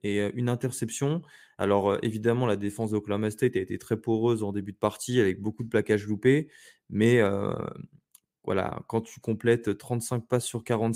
et euh, une interception. Alors, euh, évidemment, la défense de Oklahoma State a été très poreuse en début de partie avec beaucoup de plaquages loupés. Mais. Euh... Voilà, quand tu complètes 35 passes sur